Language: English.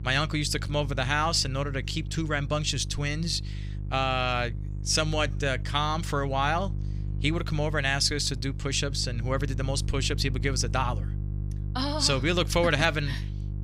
My uncle used to come over to the house in order to keep two rambunctious twins uh, somewhat uh, calm for a while. Mm-hmm. He would come over and ask us to do push ups, and whoever did the most push ups, he would give us a dollar. Oh. So we look forward to having